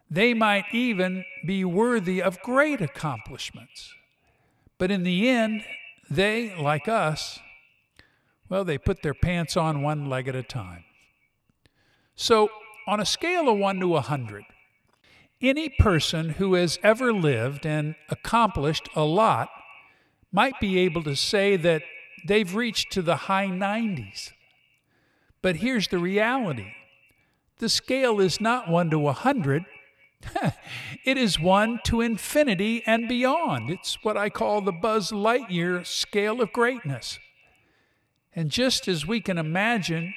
They might even be worthy of great accomplishments. But in the end, they, like us, well, they put their pants on one leg at a time. So, on a scale of 1 to 100, any person who has ever lived and accomplished a lot might be able to say that they've reached to the high 90s. But here's the reality. The scale is not one to a hundred, it is one to infinity and beyond. It's what I call the Buzz Lightyear scale of greatness. And just as we can imagine